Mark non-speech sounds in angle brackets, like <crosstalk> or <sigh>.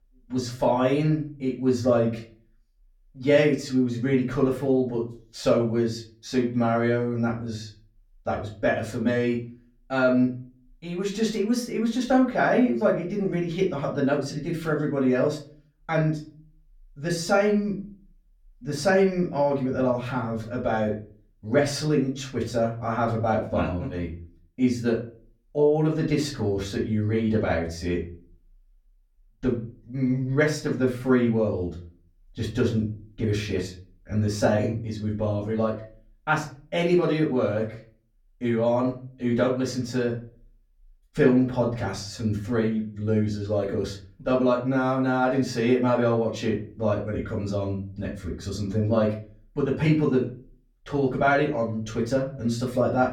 was fine. It was like. Yeah, it was really colourful, but so was Super Mario, and that was, that was better for me. Um, it was just he was it he was just okay. It was like it didn't really hit the the notes that it did for everybody else, and the same, the same argument that I'll have about wrestling Twitter, I have about Barbie <laughs> is that all of the discourse that you read about it, the rest of the free world just doesn't. Give a shit. And the same is with Barbery. Like, ask anybody at work who on who don't listen to film podcasts and three losers like us. They'll be like, no, no, I didn't see it. Maybe I'll watch it like when it comes on Netflix or something. Like, but the people that talk about it on Twitter and stuff like that,